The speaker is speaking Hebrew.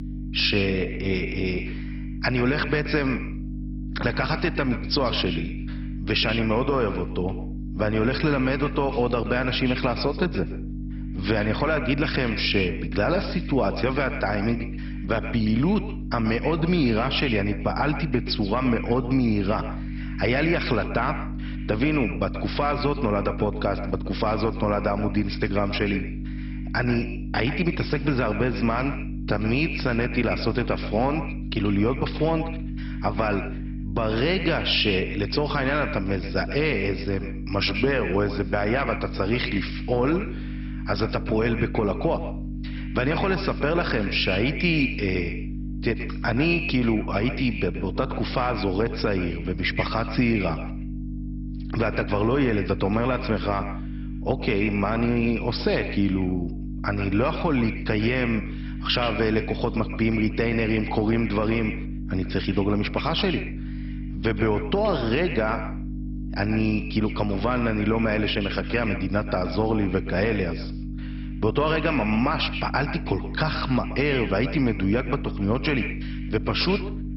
שאני אה, אה, הולך בעצם לקחת את המקצוע שלי ושאני מאוד אוהב אותו ואני הולך ללמד אותו עוד הרבה אנשים איך לעשות את זה. ואני יכול להגיד לכם שבגלל הסיטואציה והטיימינג והפעילות המאוד מהירה שלי אני פעלתי בצורה מאוד מהירה. היה לי החלטה. תבינו, בתקופה הזאת נולד הפודקאסט, בתקופה הזאת נולד העמוד אינסטגרם שלי. אני הייתי מתעסק בזה הרבה זמן, תמיד צנעתי לעשות את הפרונט, כאילו להיות בפרונט, אבל ברגע שלצורך העניין אתה מזהה איזה משבר או איזה בעיה ואתה צריך לפעול, אז אתה פועל בכל הכוח. ואני יכול לספר לכם שהייתי, אני כאילו הייתי באותה תקופה הזו הורה צעיר ומשפחה צעירה, ואתה כבר לא ילד, ואתה אומר לעצמך, אוקיי, מה אני עושה? כאילו, אני לא יכול להתקיים עכשיו לקוחות מקפיאים, ריטיינרים, קורים דברים, אני צריך לדאוג למשפחה שלי. ובאותו הרגע, אני, כאילו, כמובן, אני לא מאלה שמחכה, המדינה תעזור לי וכאלה, אז באותו הרגע ממש פעלתי כל כך מהר והייתי מדויק בתוכניות שלי, ופשוט...